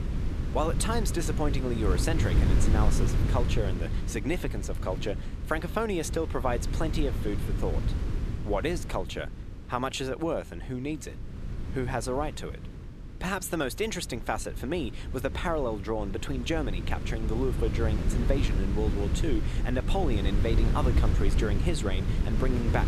While at times disappointingly Eurocentric in its analysis of culture and the significance of culture, Francophonia still provides plenty of food for thought. What is culture? How much is it worth and who needs it? Who has a right to it? Perhaps the most interesting facet for me was the parallel drawn between Germany capturing the Louvre during its invasion in World War II and Napoleon invading other countries during his reign and bringing